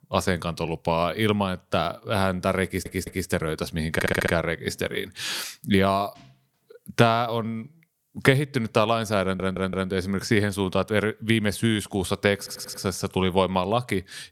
aseenkantolupaa, ilman että häntä rekisteröitäisiin mihinkään rekisteriin. Ja tämä on kehittynyt tämä lainsäädäntö esimerkiksi siihen suuntaan, että viime syyskuussa Teksassa tuli voimaan laki,